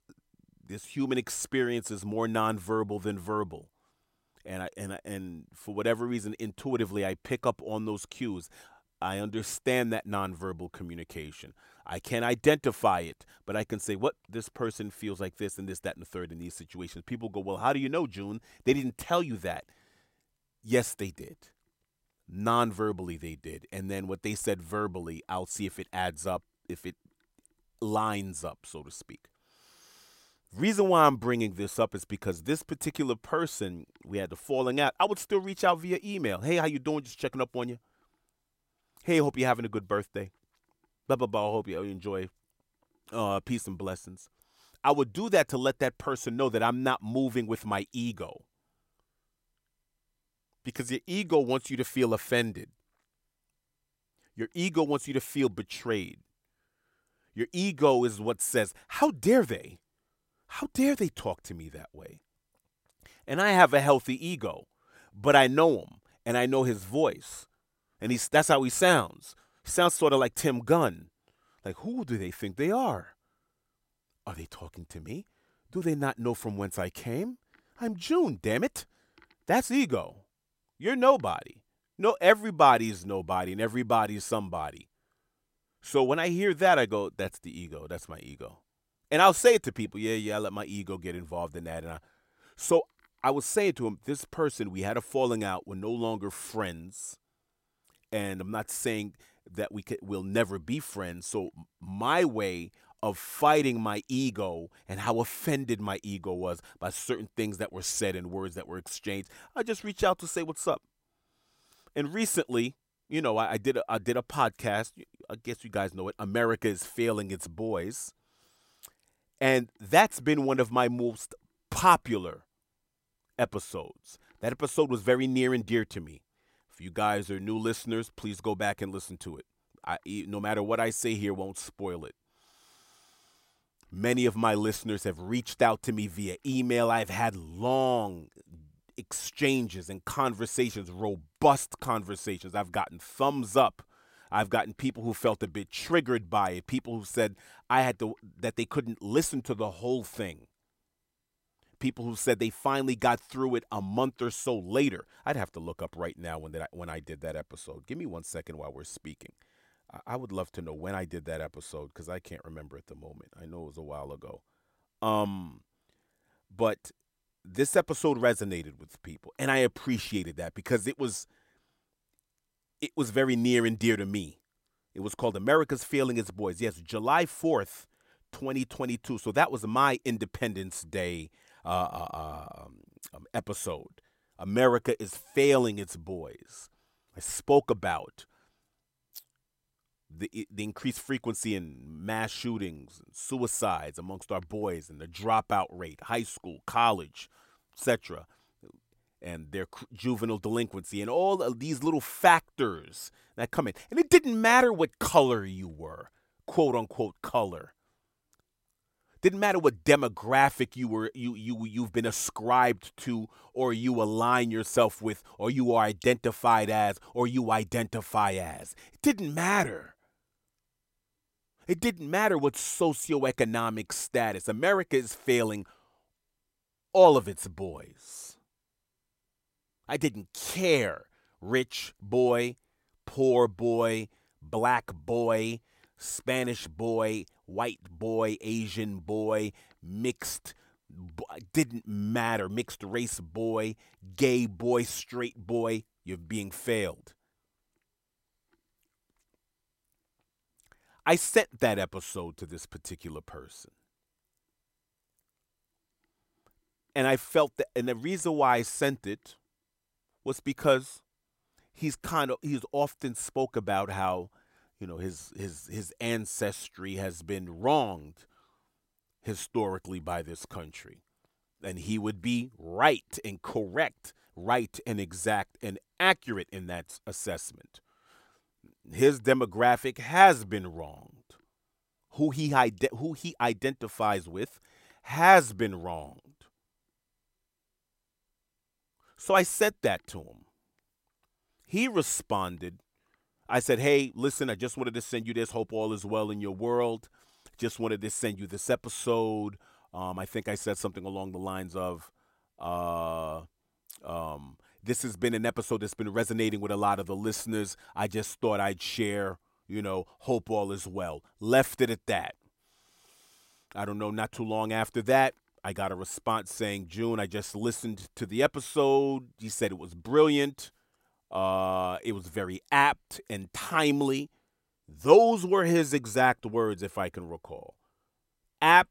this human experience is more nonverbal than verbal. And I and I, and for whatever reason, intuitively I pick up on those cues. I understand that nonverbal communication. I can identify it, but I can say what this person feels like this and this, that, and the third in these situations. People go, Well, how do you know, June? They didn't tell you that. Yes, they did. Non-verbally, they did, and then what they said verbally, I'll see if it adds up, if it lines up, so to speak. Reason why I'm bringing this up is because this particular person we had the falling out. I would still reach out via email. Hey, how you doing? Just checking up on you. Hey, hope you're having a good birthday. Blah blah blah. I hope you enjoy uh, peace and blessings. I would do that to let that person know that I'm not moving with my ego because your ego wants you to feel offended. Your ego wants you to feel betrayed. Your ego is what says, "How dare they? How dare they talk to me that way?" And I have a healthy ego, but I know him, and I know his voice. And he's that's how he sounds. He sounds sort of like Tim Gunn. Like, "Who do they think they are? Are they talking to me? Do they not know from whence I came? I'm June, damn it." That's ego. You're nobody. No, everybody's nobody, and everybody's somebody. So when I hear that, I go, "That's the ego. That's my ego." And I'll say it to people, "Yeah, yeah, I let my ego get involved in that." And I so I was saying to him, "This person, we had a falling out. We're no longer friends." And I'm not saying that we could will never be friends. So my way of fighting my ego and how offended my ego was by certain things that were said and words that were exchanged. I just reach out to say, what's up? And recently, you know, I, I, did a, I did a podcast. I guess you guys know it. America is Failing Its Boys. And that's been one of my most popular episodes. That episode was very near and dear to me. If you guys are new listeners, please go back and listen to it. I, no matter what I say here won't spoil it. Many of my listeners have reached out to me via email. I've had long exchanges and conversations, robust conversations. I've gotten thumbs up. I've gotten people who felt a bit triggered by it, people who said I had to that they couldn't listen to the whole thing. People who said they finally got through it a month or so later. I'd have to look up right now when that when I did that episode. Give me one second while we're speaking i would love to know when i did that episode because i can't remember at the moment i know it was a while ago um, but this episode resonated with people and i appreciated that because it was it was very near and dear to me it was called america's failing its boys yes july 4th 2022 so that was my independence day uh, uh, um, episode america is failing its boys i spoke about the, the increased frequency in mass shootings, suicides amongst our boys, and the dropout rate, high school, college, et cetera, and their juvenile delinquency and all of these little factors that come in. and it didn't matter what color you were, quote-unquote color. It didn't matter what demographic you were, you, you, you've been ascribed to, or you align yourself with, or you are identified as, or you identify as. it didn't matter. It didn't matter what socioeconomic status. America is failing all of its boys. I didn't care. Rich boy, poor boy, black boy, Spanish boy, white boy, Asian boy, mixed, didn't matter. Mixed race boy, gay boy, straight boy, you're being failed. I sent that episode to this particular person. And I felt that and the reason why I sent it was because he's kind of he's often spoke about how, you know, his his his ancestry has been wronged historically by this country. And he would be right and correct, right and exact and accurate in that assessment. His demographic has been wronged, who he ide- who he identifies with has been wronged. So I said that to him. He responded, "I said, hey, listen, I just wanted to send you this. Hope all is well in your world. Just wanted to send you this episode. Um, I think I said something along the lines of." uh, um, this has been an episode that's been resonating with a lot of the listeners. I just thought I'd share, you know, hope all is well. Left it at that. I don't know, not too long after that, I got a response saying, June, I just listened to the episode. He said it was brilliant, uh, it was very apt and timely. Those were his exact words, if I can recall